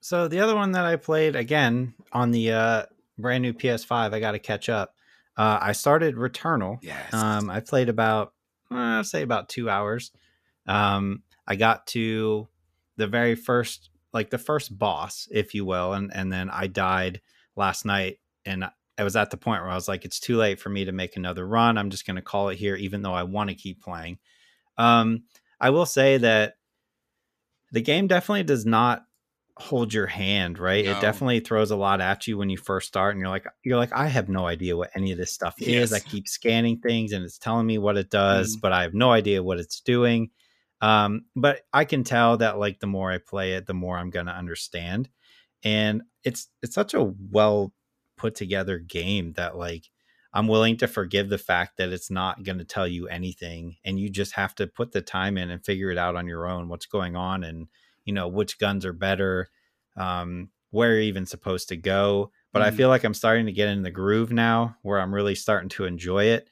so the other one that I played again on the uh brand new PS5 I got to catch up uh I started Returnal yes. um I played about I'll say about two hours. Um, I got to the very first, like the first boss, if you will. And, and then I died last night. And I was at the point where I was like, it's too late for me to make another run. I'm just going to call it here, even though I want to keep playing. Um, I will say that the game definitely does not hold your hand right no. it definitely throws a lot at you when you first start and you're like you're like i have no idea what any of this stuff yes. is i keep scanning things and it's telling me what it does mm. but i have no idea what it's doing um, but i can tell that like the more i play it the more i'm gonna understand and it's it's such a well put together game that like i'm willing to forgive the fact that it's not gonna tell you anything and you just have to put the time in and figure it out on your own what's going on and you Know which guns are better, um, where you're even supposed to go, but mm. I feel like I'm starting to get in the groove now where I'm really starting to enjoy it.